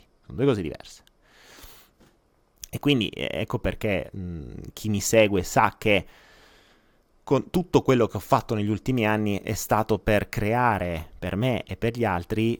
Sono due cose diverse. E quindi, ecco perché mh, chi mi segue sa che. Tutto quello che ho fatto negli ultimi anni è stato per creare per me e per gli altri